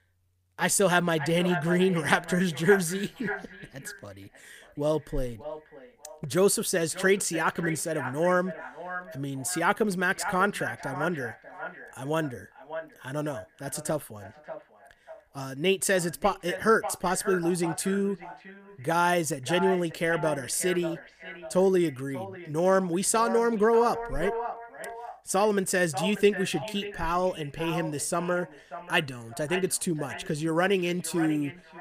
I still have my Danny Green Raptors jersey. That's funny. Well played. Joseph says, trade Siakam instead of Norm. I mean, Siakam's max contract. I wonder, I wonder. I don't know. That's a tough one. Uh, Nate says it's po- it hurts possibly losing two guys that genuinely care about our city. Totally agreed. Norm, we saw Norm grow up, right? Solomon says, do you think we should keep Powell and pay him this summer? I don't. I think it's too much because you're running into,